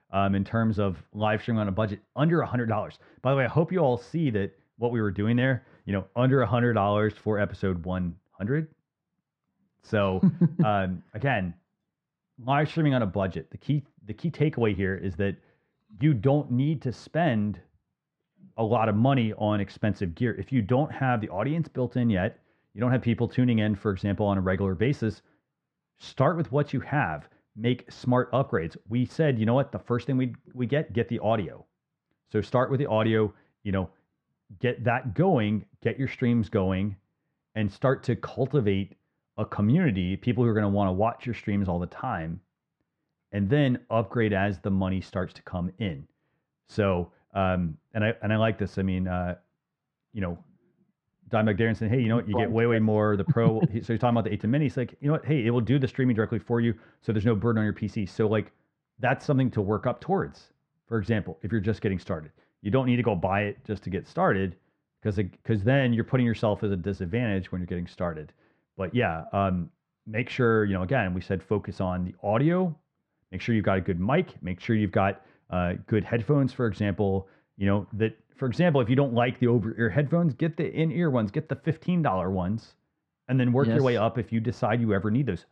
um, in terms of live streaming on a budget under $100 by the way i hope you all see that what we were doing there you know under $100 for episode 100 so um, again, live streaming on a budget the key The key takeaway here is that you don't need to spend a lot of money on expensive gear if you don't have the audience built in yet, you don't have people tuning in for example, on a regular basis, start with what you have, make smart upgrades. We said, you know what the first thing we we get get the audio, so start with the audio, you know, get that going, get your streams going, and start to cultivate a community, people who are going to want to watch your streams all the time and then upgrade as the money starts to come in. So um and I and I like this. I mean uh you know Don McDermott said, hey, you know what? You get way, way more the pro. so he's talking about the eight to many. He's like, you know what, hey, it will do the streaming directly for you. So there's no burden on your PC. So like that's something to work up towards, for example, if you're just getting started. You don't need to go buy it just to get started because then you're putting yourself at a disadvantage when you're getting started. But yeah, um, make sure, you know, again, we said focus on the audio. Make sure you've got a good mic. Make sure you've got uh, good headphones, for example. You know, that, for example, if you don't like the over ear headphones, get the in ear ones, get the $15 ones, and then work yes. your way up if you decide you ever need those.